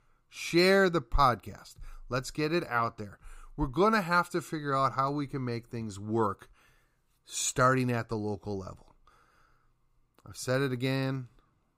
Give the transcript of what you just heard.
share the podcast. Let's get it out there. We're going to have to figure out how we can make things work starting at the local level. I've said it again